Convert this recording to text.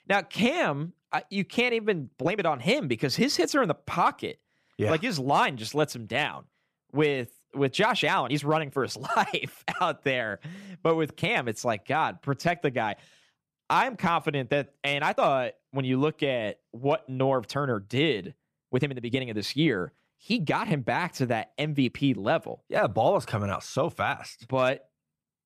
now Cam, you can't even blame it on him because his hits are in the pocket. Yeah. Like his line just lets him down with with Josh Allen, he's running for his life out there. But with Cam, it's like God protect the guy. I'm confident that, and I thought when you look at what Norv Turner did with him in the beginning of this year, he got him back to that MVP level. Yeah, the ball is coming out so fast, but